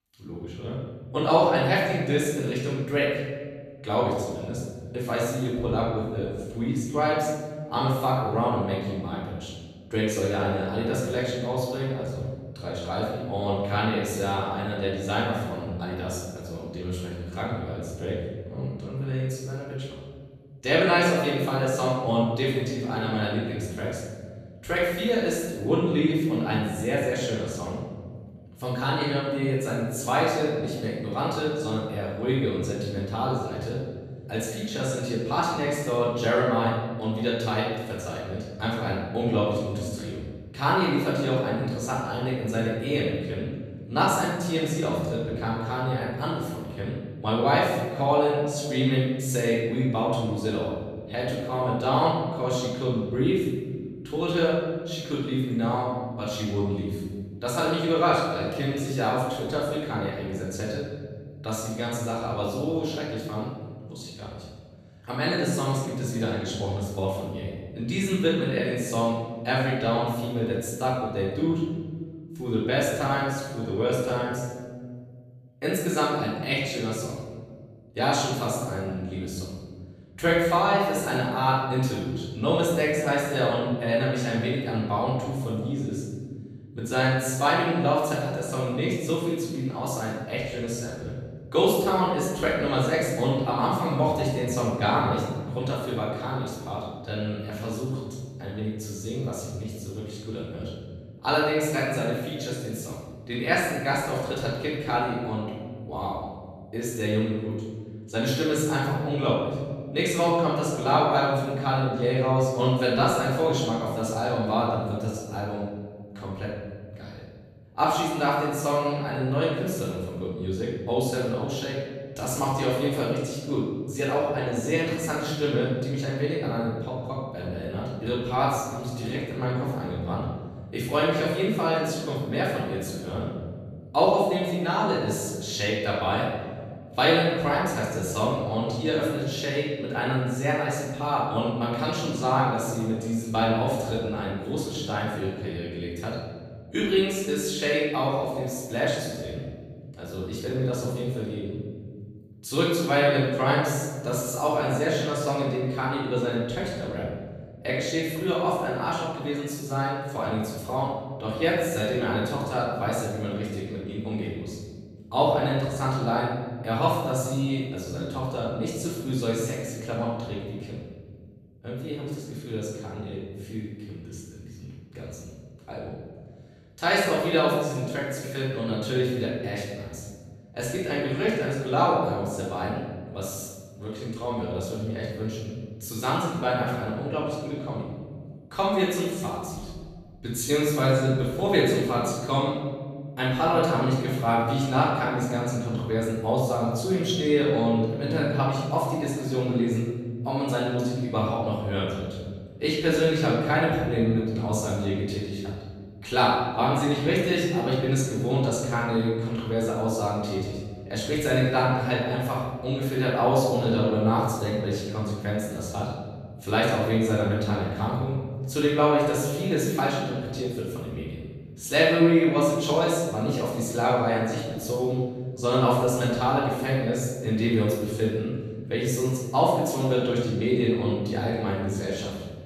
Logisch, oder? Und auch ein heftigen Dis in Richtung Drake, glaube ich zumindest. "If I See You Pull Up with the Three Stripes". I'm a fuck around and make you my bitch. Drake soll ja eine Adidas Collection rausbringen, also drei Streifen. Und Kanye ist ja einer der Designer von Adidas, also dementsprechend Ranghörer ist Drake. Und dann will er ihn zu seiner Bitch machen. Der ist auf jeden Fall der Song und definitiv einer meiner Lieblingstracks. Track 4 ist One Leaf und ein sehr, sehr schöner Song. Von Kanye hören wir jetzt eine zweite, nicht mehr ignorante, sondern eher ruhige und sentimentale Seite. Als Features sind hier Party Next Door, Jeremiah, und wieder Teil verzeichnet. Einfach ein unglaublich gutes Trio. Kanye liefert hier auch einen interessanten Einblick in seine Ehe mit Kim. Nach seinem TMZ-Auftritt bekam Kanye einen Anruf von Kim. My wife calling, screaming, say we about to lose it all. Had to calm it down, cause she couldn't breathe. Told her she could leave me now, but she wouldn't leave. Das hatte mich überrascht, weil Kim sich ja auf Twitter für Kanye eingesetzt hätte. Dass sie die ganze Sache aber so schrecklich fand, wusste ich gar nicht. Am Ende des Songs gibt es wieder ein gesprochenes Wort von Ye. In diesem widmet er den Song Every Down Female That Stuck With Their Dude, Through the Best Times, Through the Worst Times. Insgesamt ein echt schöner Song. Ja, schon fast ein Liebessong. Track 5 ist eine Art Interlude. No Mistakes heißt er und erinnert mich ein wenig an Bound 2 von Jesus. Mit seinen 2 Minuten Laufzeit hat der Song nicht so viel zu bieten, außer ein echt schönes Sample. Ghost Town ist Track Nummer 6 und am Anfang mochte ich den Song gar nicht, Grund dafür war Kanye's Part, denn er versucht ein wenig zu singen, was sich nicht so wirklich gut anhört. Allerdings retten seine Features den Song. Den ersten Gastauftritt hat Kid Cudi und wow, ist der Junge gut. Seine Stimme ist einfach unglaublich. Nächste Woche kommt das collabo Album von Cardi und Jay raus und wenn das ein Vorgeschmack auf das Album war, dann wird das Album komplett geil. Abschließend darf den Song eine neue Künstlerin von Good Music, 070 Shake. Das macht ihr auf jeden Fall richtig gut. Sie hat auch eine sehr interessante Stimme, die mich ein wenig an eine Pop-Rock-Band erinnert. Ihre Parts haben sich direkt in meinen Kopf eingebrannt. Ich freue mich auf jeden Fall, in Zukunft mehr von ihr zu hören. Auch auf dem Finale ist Shake dabei. Violent Crimes heißt der Song und hier öffnet Shake mit einem sehr nice Part. Und man kann schon sagen, dass sie mit diesen beiden Auftritten einen großen Stein für ihre Karriere gelegt hat. Übrigens ist Shake auch auf dem Splash zu sehen. Also ich werde mir das auf jeden Fall geben. Zurück zu Violent Crimes. Das ist auch ein sehr schöner Song, in dem Kanye über seine Töchter rappt. Er gesteht früher oft ein Arschloch gewesen zu sein, vor allen Dingen zu Frauen. Doch jetzt, seitdem er eine Tochter hat, weiß er, wie man richtig mit ihnen umgehen muss. Auch eine interessante Line. Er hofft, dass sie, also seine Tochter, nicht zu so früh solch sexy Klamotten trägt wie Kim. Irgendwie habe ich das Gefühl, dass Kanye viel Kim ist in diesem ganzen Album. Ty ist auch wieder auf diesem Track zu finden und natürlich wieder echt nice. Es gibt ein Gerücht eines Collabo-Albums der beiden, was wirklich ein Traum wäre, das würde ich mir echt wünschen. Zusammen sind die beiden einfach eine unglaublich gute Kombi. Kommen wir zum Fazit. Beziehungsweise bevor wir zum Fazit kommen, ein paar Leute haben mich gefragt, wie ich nach Kanis ganzen kontroversen Aussagen zu ihm stehe und im Internet habe ich oft die Diskussion gelesen, ob man seine Musik überhaupt noch hören sollte. Ich persönlich habe keine Probleme mit den Aussagen, die er getätigt hat. Klar, waren sie nicht richtig, aber ich bin es gewohnt, dass keine kontroverse Aussagen tätig. Er spricht seine Gedanken halt einfach ungefiltert aus, ohne darüber nachzudenken, welche Konsequenzen das hat. Vielleicht auch wegen seiner mentalen Erkrankung. Zudem glaube ich, dass vieles falsch interpretiert wird von den Medien. Slavery was a choice war nicht auf die Sklaverei an sich bezogen, sondern auf das mentale Gefängnis, in dem wir uns befinden, welches uns aufgezwungen wird durch die Medien und die allgemeine Gesellschaft.